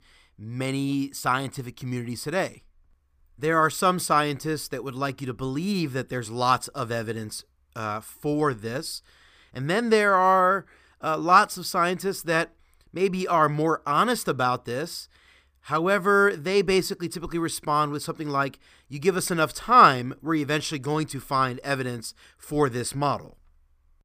many scientific communities today, there are some scientists that would like you to believe that there's lots of evidence uh, for this, and then there are uh, lots of scientists that maybe are more honest about this. However, they basically typically respond with something like, "You give us enough time, we're eventually going to find evidence for this model."